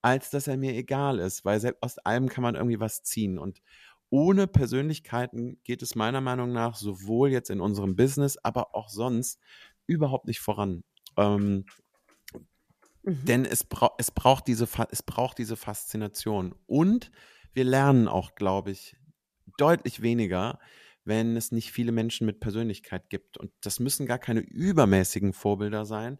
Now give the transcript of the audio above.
als dass er mir egal ist. Weil selbst aus allem kann man irgendwie was ziehen. Und ohne Persönlichkeiten geht es meiner Meinung nach sowohl jetzt in unserem Business, aber auch sonst überhaupt nicht voran. Ähm, Mhm. Denn es, bra- es braucht diese Fa- es braucht diese Faszination und wir lernen auch glaube ich deutlich weniger, wenn es nicht viele Menschen mit Persönlichkeit gibt. Und das müssen gar keine übermäßigen Vorbilder sein,